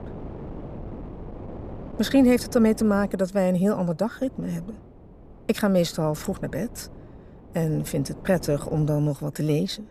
Misschien heeft het ermee te maken dat wij een heel ander dagritme hebben. Ik ga meestal vroeg naar bed en vind het prettig om dan nog wat te lezen.